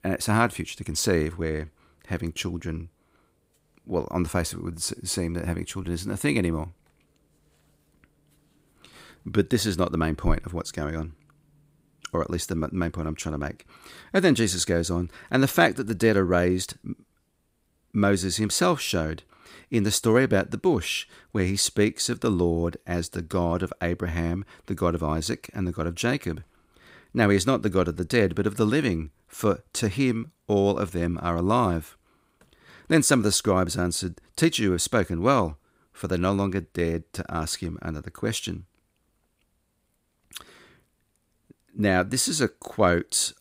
and it's a hard future to conceive, where having children well, on the face of it, would seem that having children isn't a thing anymore. But this is not the main point of what's going on, or at least the main point I'm trying to make. And then Jesus goes on, and the fact that the dead are raised, Moses himself showed. In the story about the bush, where he speaks of the Lord as the God of Abraham, the God of Isaac, and the God of Jacob. Now he is not the God of the dead, but of the living, for to him all of them are alive. Then some of the scribes answered, Teacher, you have spoken well, for they no longer dared to ask him another question. Now this is a quote